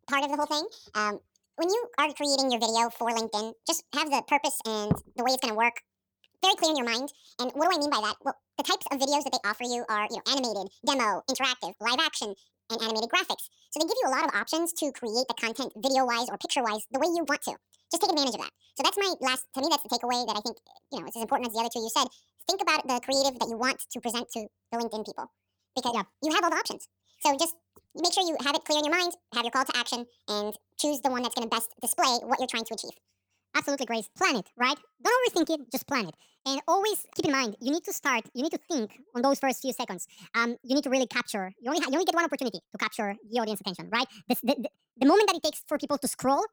part of the whole thing um when you are creating your video for linkedin just have the purpose and the way it's going to work very clear in your mind and what do i mean by that well the types of videos that they offer you are, you know, animated, demo, interactive, live action and animated graphics. So they give you a lot of options to create the content video-wise or picture-wise the way you want to. Just take advantage of that. So that's my last to me that's the takeaway that I think, you know, it's as important as the other two you said, think about the creative that you want to present to the LinkedIn people. Because yeah. you have all the options. So just make sure you have it clear in your mind, have your call to action and choose the one that's going to best display what you're trying to achieve. Absolutely Grace, plan it, right? Don't overthink it, just plan it. And always keep in mind you need to start, you need to think on those first few seconds. Um you need to really capture, you only have you only get one opportunity to capture the audience attention, right? This the, the the moment that it takes for people to scroll